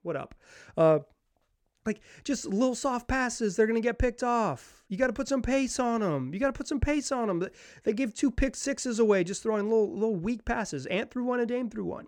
what up? Uh, like just little soft passes, they're gonna get picked off. You gotta put some pace on them. You gotta put some pace on them. They give two pick sixes away, just throwing little little weak passes. Ant threw one, and Dame threw